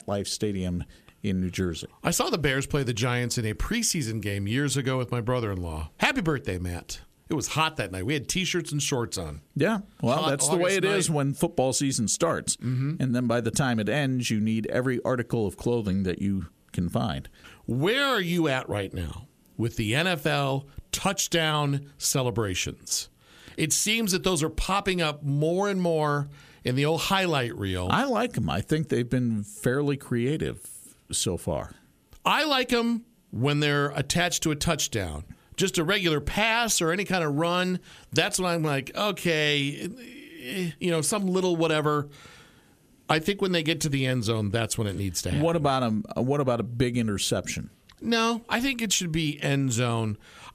Stadium in New Jersey. I saw the Bears play the Giants in a preseason game years ago with my brother-in-law. Happy birthday, Matt. It was hot that night. We had t shirts and shorts on. Yeah. Well, hot, that's the August way it 9th. is when football season starts. Mm-hmm. And then by the time it ends, you need every article of clothing that you can find. Where are you at right now with the NFL touchdown celebrations? It seems that those are popping up more and more in the old highlight reel. I like them. I think they've been fairly creative so far. I like them when they're attached to a touchdown. Just a regular pass or any kind of run—that's when I'm like, okay, you know, some little whatever. I think when they get to the end zone, that's when it needs to happen. What about a what about a big interception? No, I think it should be end zone.